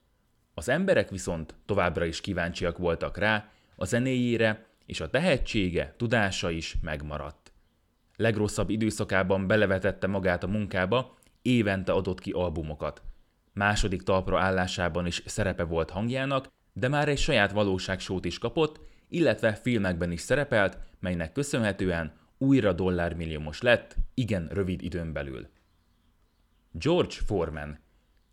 Az emberek viszont továbbra is kíváncsiak voltak rá, a zenéjére és a tehetsége, tudása is megmaradt. Legrosszabb időszakában belevetette magát a munkába, évente adott ki albumokat második talpra állásában is szerepe volt hangjának, de már egy saját valóságsót is kapott, illetve filmekben is szerepelt, melynek köszönhetően újra dollármilliómos lett, igen rövid időn belül. George Foreman